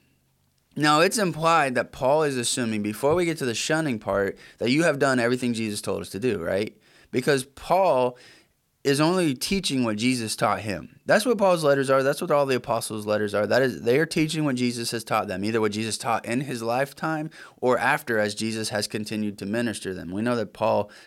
now it's implied that paul is assuming before we get to the shunning part that you have done everything jesus told us to do right because paul Is only teaching what Jesus taught him. That's what Paul's letters are. That's what all the apostles' letters are. That is, they are teaching what Jesus has taught them, either what Jesus taught in his lifetime or after, as Jesus has continued to minister them. We know that Paul